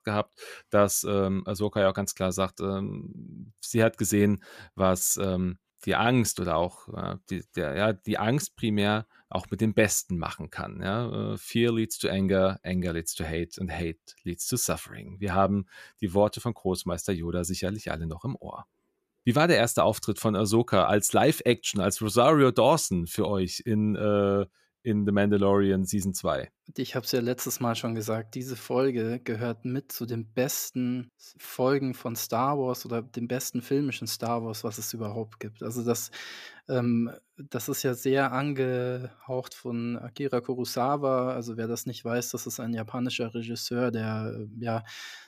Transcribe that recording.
gehabt, dass äh, Ahsoka ja auch ganz klar sagt, äh, sie hat gesehen, was... Äh, die Angst oder auch, äh, die, der, ja, die Angst primär auch mit dem Besten machen kann. Ja? Fear leads to anger, anger leads to hate und hate leads to suffering. Wir haben die Worte von Großmeister Yoda sicherlich alle noch im Ohr. Wie war der erste Auftritt von Ahsoka als Live-Action, als Rosario Dawson für euch in äh, in The Mandalorian Season 2. Ich habe es ja letztes Mal schon gesagt, diese Folge gehört mit zu den besten Folgen von Star Wars oder dem besten filmischen Star Wars, was es überhaupt gibt. Also, das. Ähm das ist ja sehr angehaucht von Akira Kurosawa. Also wer das nicht weiß, das ist ein japanischer Regisseur, der ja,